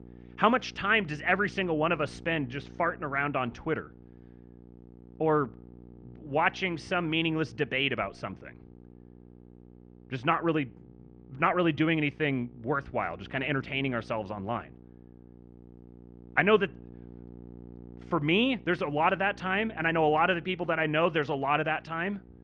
how much time does every single one of us spend just farting around on twitter or watching some meaningless debate about something. Just not really not really doing anything worthwhile, just kind of entertaining ourselves online. I know that for me, there's a lot of that time and I know a lot of the people that I know there's a lot of that time.